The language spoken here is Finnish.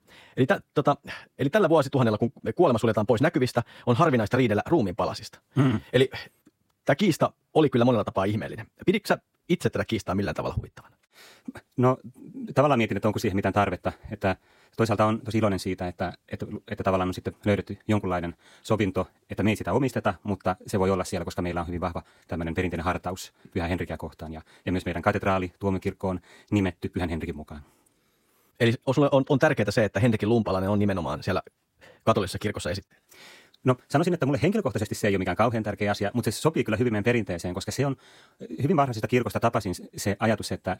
Eli, tä, tota, eli tällä vuosituhannella, kun kuolema suljetaan pois näkyvistä, on harvinaista riidellä ruumiinpalasista. Mm. Eli tämä kiista oli kyllä monella tapaa ihmeellinen. Pidikö sä itse tätä kiistaa millään tavalla huvittavana? No tavallaan mietin, että onko siihen mitään tarvetta, että – Toisaalta on tosi iloinen siitä, että, että, että tavallaan on sitten löydetty jonkunlainen sovinto, että me ei sitä omisteta, mutta se voi olla siellä, koska meillä on hyvin vahva perinteinen hartaus Pyhän Henrikää kohtaan. Ja, ja myös meidän katedraali, tuomiokirkko on nimetty Pyhän Henrikin mukaan. Eli on, on, on tärkeää se, että Henrikin lumpalainen on nimenomaan siellä katolisessa kirkossa esittää. No sanoisin, että mulle henkilökohtaisesti se ei ole mikään kauhean tärkeä asia, mutta se sopii kyllä hyvin meidän perinteeseen, koska se on hyvin varhaisesta kirkosta tapasin se ajatus, että